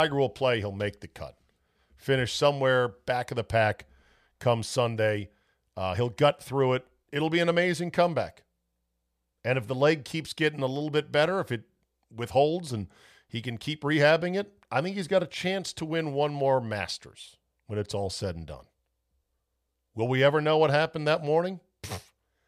will play he'll make the cut Finish somewhere back of the pack come Sunday. Uh, he'll gut through it. It'll be an amazing comeback. And if the leg keeps getting a little bit better, if it withholds and he can keep rehabbing it, I think he's got a chance to win one more Masters when it's all said and done. Will we ever know what happened that morning?